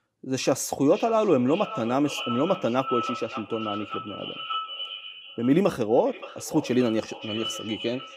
זה שהזכויות הללו הן לא מתנה, לא מתנה כלשהי שהשלטון מעניק לבני אדם. במילים אחרות, הזכות שלי נניח, נניח שגיא, כן,